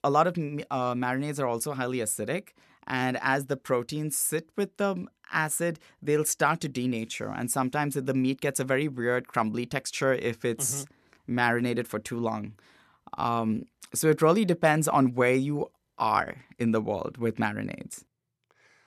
a lot of uh, marinades are also highly acidic. And as the proteins sit with the acid, they'll start to denature. And sometimes the meat gets a very weird, crumbly texture if it's mm-hmm. marinated for too long. Um, so it really depends on where you are in the world with marinades.